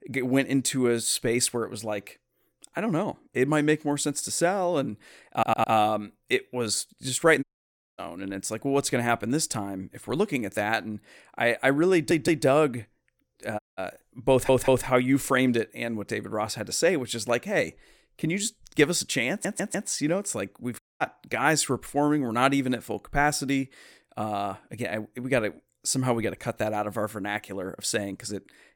went into a space where it was like I don't know it might make more sense to sell and um, it was just right in zone and it's like well what's going to happen this time if we're looking at that and I, I really dug uh both how you framed it and what david ross had to say which is like hey can you just give us a chance you know it's like we've got guys who are performing we're not even at full capacity uh again I, we gotta somehow we gotta cut that out of our vernacular of saying because it,